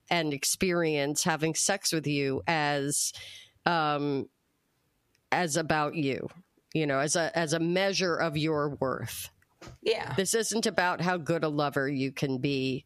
and experience having sex with you as um as about you you know as a as a measure of your worth yeah this isn't about how good a lover you can be